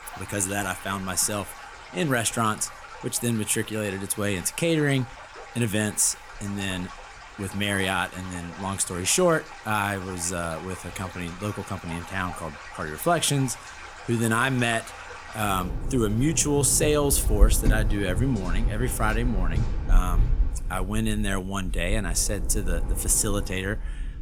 Because of that, I found myself in restaurants, which then matriculated its way into catering, and events, and then with Marriott. And then, long story short, I was uh, with a company, local company in town called Party Reflections, who then I met um, through a mutual sales force that I do every morning, every Friday morning. Um, I went in there one day and I said to the the facilitator,